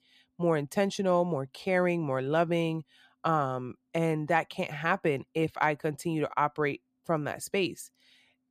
more intentional more caring more loving um, and that can't happen if i continue to operate from that space